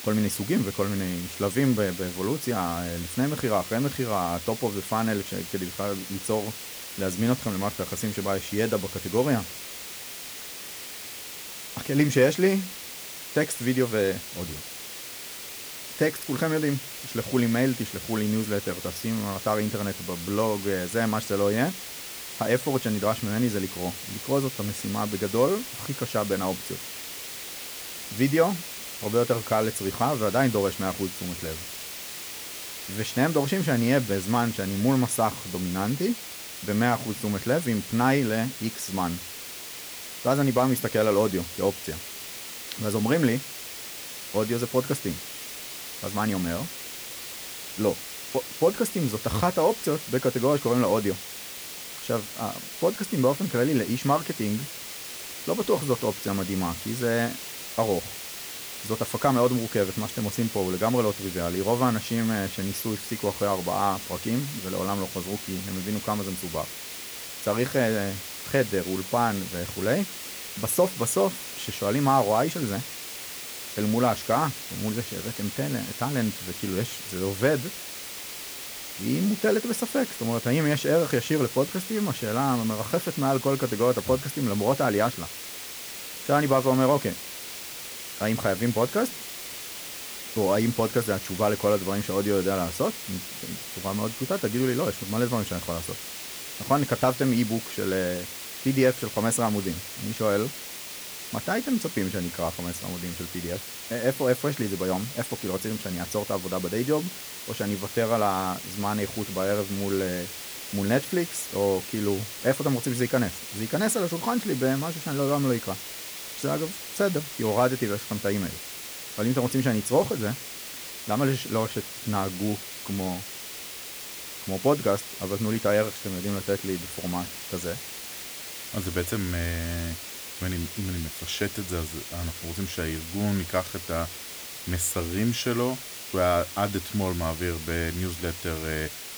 כל מיני סוגים וכל מיני שלבים באבולוציה לפני מכירה אחרי מכירה top of the funnel כדי בכלל ליצור להזמין אתכם למערכת היחסים שבה יש ידע בקטגוריה. הכלים שיש לי, טקסט, וידאו ואודיו. טקסט כולכם יודעים, תשלחו לי מייל, תשלחו לי ניוזלטר, תשים אתר אינטרנט בבלוג, זה מה שזה לא יהיה. האפורט שנדרש ממני זה לקרוא, לקרוא זאת המשימה בגדול הכי קשה בין האופציות. וידאו, הרבה יותר קל לצריכה ועדיין דורש 100% תשומת לב. ושניהם דורשים שאני אהיה בזמן שאני מול מסך דומיננטי, ב-100% תשומת לב עם פנאי ל-x זמן. ואז אני בא להסתכל על אודיו כאופציה. ואז אומרים לי, אודיו זה פודקסטים. אז מה אני אומר? לא, פודקסטים זאת אחת האופציות בקטגוריה שקוראים לה אודיו. עכשיו, הפודקסטים באופן כללי לאיש מרקטינג, לא בטוח זאת אופציה מדהימה, כי זה ארוך. זאת הפקה מאוד מורכבת, מה שאתם עושים פה הוא לגמרי לא טריוויאלי. רוב האנשים שניסו הפסיקו אחרי ארבעה פרקים ולעולם לא חזרו כי הם הבינו כמה זה מסובך. צריך uh, חדר אולפן וכולי בסוף בסוף כששואלים מה ה-ROI של זה אל מול ההשקעה אל מול זה שהבאתם טאלנט וכאילו יש זה עובד. היא מוטלת בספק זאת אומרת האם יש ערך ישיר לפודקאסטים השאלה מרחפת מעל כל קטגוריות הפודקאסטים למרות העלייה שלה. עכשיו אני בא ואומר אוקיי. האם חייבים פודקאסט? או האם פודקאסט זה התשובה לכל הדברים שאודיו יודע לעשות? בצורה מאוד פשוטה תגידו לי לא יש מלא דברים שאני יכול לעשות. נכון כתבתם איבוק של uh, pdf של 15 עמודים אני שואל מתי אתם מצפים שאני אקרא 15 עמודים של pdf איפה איפה יש לי את זה ביום איפה כאילו רציתם שאני אעצור את העבודה בday גוב או שאני אוותר על הזמן איכות בערב מול נטפליקס או כאילו איפה אתם רוצים שזה ייכנס זה ייכנס על השולחן שלי במשהו שאני לעולם לא אקרא. לא, לא, לא שזה אגב בסדר כי הורדתי ויש לכם את האימייל. אבל אם אתם רוצים שאני אצרוך את זה. למה לש? לא שתתנהגו כמו. כמו פודקאסט אבל תנו לי את הערך שאתם יודעים לתת לי בפורמט כזה. אז זה בעצם אם אני אם אני מפשט את זה אז אנחנו רוצים שהארגון ייקח את המסרים שלו שהוא היה עד אתמול מעביר בניוזלטר